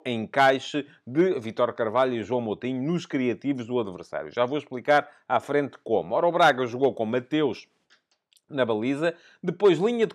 encaixe de Vítor Carvalho e João Moutinho nos criativos do adversário. Já vou explicar à frente como. Ora, o Braga jogou com Mateus na baliza, depois linha